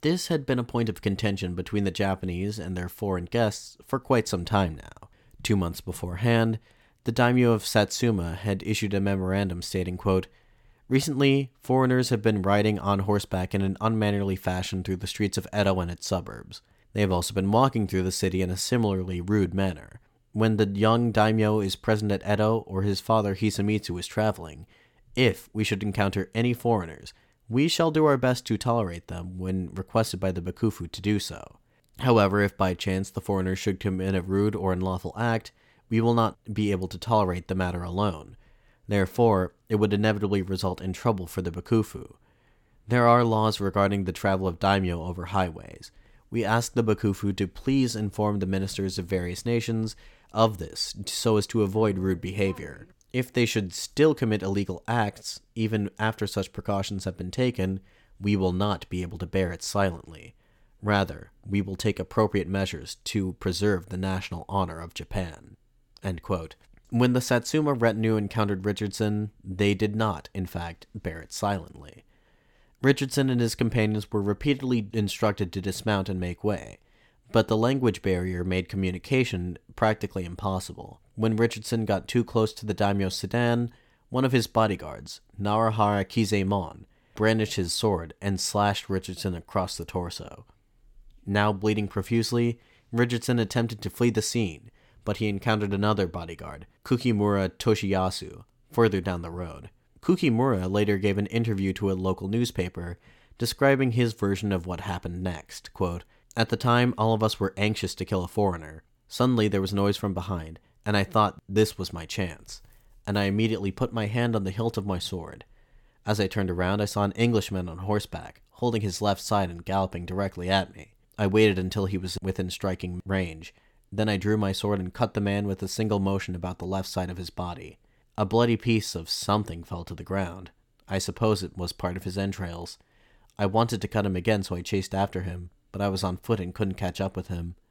This had been a point of contention between the Japanese and their foreign guests for quite some time now. Two months beforehand, the daimyo of Satsuma had issued a memorandum stating, quote, Recently, foreigners have been riding on horseback in an unmannerly fashion through the streets of Edo and its suburbs. They have also been walking through the city in a similarly rude manner. When the young daimyo is present at Edo or his father Hisamitsu is traveling, if we should encounter any foreigners, we shall do our best to tolerate them when requested by the Bakufu to do so. However, if by chance the foreigner should commit a rude or unlawful act, we will not be able to tolerate the matter alone. Therefore, it would inevitably result in trouble for the Bakufu. There are laws regarding the travel of daimyo over highways. We ask the Bakufu to please inform the ministers of various nations of this so as to avoid rude behavior. If they should still commit illegal acts, even after such precautions have been taken, we will not be able to bear it silently. Rather, we will take appropriate measures to preserve the national honor of Japan. Quote. When the Satsuma retinue encountered Richardson, they did not, in fact, bear it silently. Richardson and his companions were repeatedly instructed to dismount and make way. But the language barrier made communication practically impossible. When Richardson got too close to the daimyo sedan, one of his bodyguards, Narahara Kizemon, brandished his sword and slashed Richardson across the torso. Now bleeding profusely, Richardson attempted to flee the scene, but he encountered another bodyguard, Kukimura Toshiyasu, further down the road. Kukimura later gave an interview to a local newspaper describing his version of what happened next. Quote, at the time, all of us were anxious to kill a foreigner. Suddenly there was noise from behind, and I thought this was my chance, and I immediately put my hand on the hilt of my sword. As I turned around, I saw an Englishman on horseback, holding his left side and galloping directly at me. I waited until he was within striking range, then I drew my sword and cut the man with a single motion about the left side of his body. A bloody piece of something fell to the ground. I suppose it was part of his entrails. I wanted to cut him again, so I chased after him. But I was on foot and couldn't catch up with him.